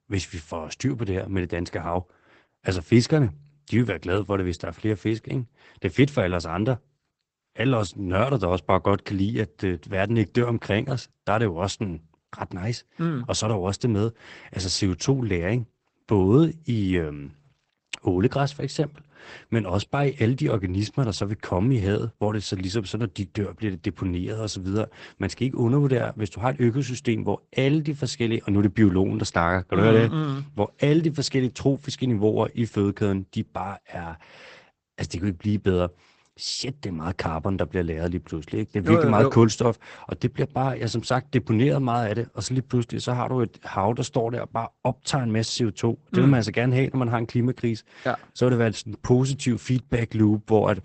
hvis vi får styr på det her med det danske hav. Altså fiskerne, de vil være glade for det, hvis der er flere fisk. Ikke? Det er fedt for alle andre alle os nørder, der også bare godt kan lide, at uh, verden ikke dør omkring os, der er det jo også sådan, ret nice. Mm. Og så er der jo også det med altså CO2-læring, både i øhm, ålegræs for eksempel, men også bare i alle de organismer, der så vil komme i havet, hvor det så ligesom, så når de dør, bliver det deponeret og så videre. Man skal ikke undervurdere, hvis du har et økosystem, hvor alle de forskellige, og nu er det biologen, der snakker, kan du mm, høre det? Mm. Hvor alle de forskellige trofiske niveauer i fødekæden, de bare er, altså det kan ikke blive bedre. Shit, det er meget karbon, der bliver lavet lige pludselig. Ikke? Det er virkelig jo, jo, jo. meget kulstof og det bliver bare, ja, som sagt, deponeret meget af det. Og så lige pludselig, så har du et hav, der står der og bare optager en masse CO2. Det vil mm. man så altså gerne have, når man har en klimakrise. Ja. Så vil det være sådan en positiv feedback-loop, hvor at,